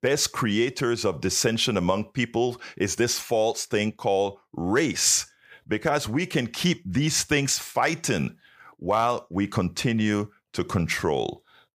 best creators of dissension among people is this false thing called race, because we can keep these things fighting while we continue to control.